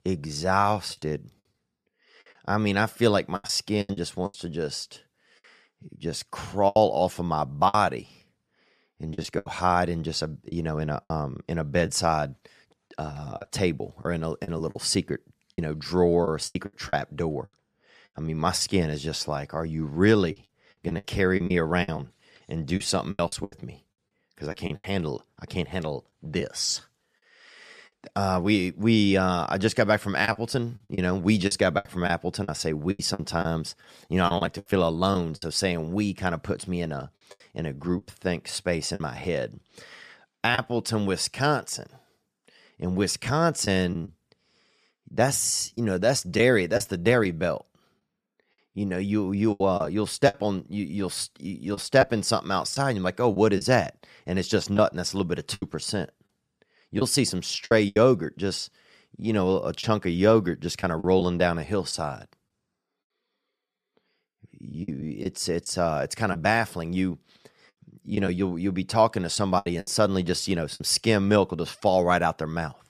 exhausted i mean i feel like my skin just wants to just just crawl off of my body and just go hide in just a you know in a, um, in a bedside uh, table or in a in a little secret you know drawer or secret trap door i mean my skin is just like are you really gonna carry me around and do something else with me because i can't handle i can't handle this uh we we uh i just got back from Appleton you know we just got back from Appleton i say we sometimes you know i don't like to feel alone so saying we kind of puts me in a in a group think space in my head Appleton Wisconsin in Wisconsin that's you know that's dairy that's the dairy belt you know you you uh you'll step on you you'll you'll step in something outside and you're like oh what is that and it's just nothing that's a little bit of 2% You'll see some stray yogurt, just, you know, a chunk of yogurt just kind of rolling down a hillside. You, it's, it's, uh, it's kind of baffling. You, you know, you'll, you'll be talking to somebody and suddenly just, you know, some skim milk will just fall right out their mouth.